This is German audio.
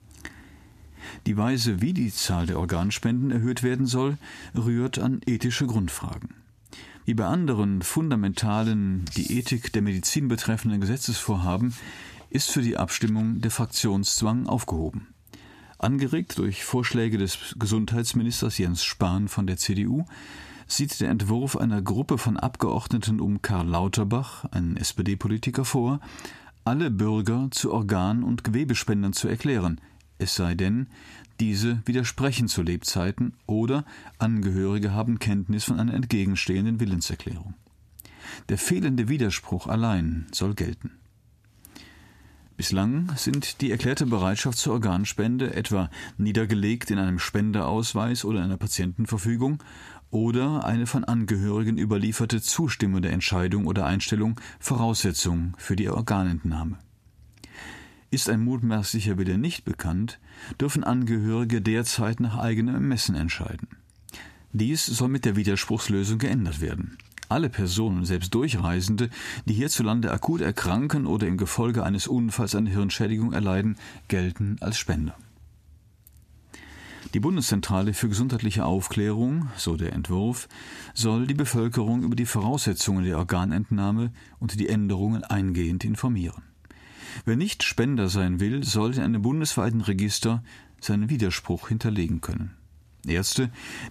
Die Weise, wie die Zahl der Organspenden erhöht werden soll, rührt an ethische Grundfragen. Wie bei anderen fundamentalen, die Ethik der Medizin betreffenden Gesetzesvorhaben, ist für die Abstimmung der Fraktionszwang aufgehoben. Angeregt durch Vorschläge des Gesundheitsministers Jens Spahn von der CDU sieht der Entwurf einer Gruppe von Abgeordneten um Karl Lauterbach, einen SPD-Politiker vor, alle Bürger zu Organ- und Gewebespendern zu erklären, es sei denn, diese widersprechen zu Lebzeiten oder Angehörige haben Kenntnis von einer entgegenstehenden Willenserklärung. Der fehlende Widerspruch allein soll gelten. Bislang sind die erklärte Bereitschaft zur Organspende etwa niedergelegt in einem Spenderausweis oder einer Patientenverfügung oder eine von Angehörigen überlieferte zustimmende Entscheidung oder Einstellung Voraussetzung für die Organentnahme ist ein mutmaßlicher Wider nicht bekannt, dürfen Angehörige derzeit nach eigenem Ermessen entscheiden. Dies soll mit der Widerspruchslösung geändert werden. Alle Personen, selbst Durchreisende, die hierzulande akut erkranken oder im Gefolge eines Unfalls eine Hirnschädigung erleiden, gelten als Spender. Die Bundeszentrale für gesundheitliche Aufklärung, so der Entwurf, soll die Bevölkerung über die Voraussetzungen der Organentnahme und die Änderungen eingehend informieren. Wer nicht Spender sein will, soll in einem bundesweiten Register seinen Widerspruch hinterlegen können. Ärzte,